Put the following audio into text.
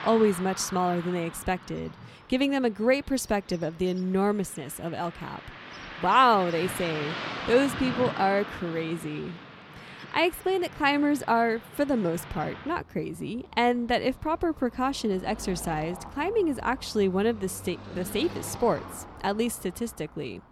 always much smaller than they expected, giving them a great perspective of the enormousness of El Cap. Wow, they say, those people are crazy i explained that climbers are for the most part not crazy and that if proper precaution is exercised climbing is actually one of the, sta- the safest sports at least statistically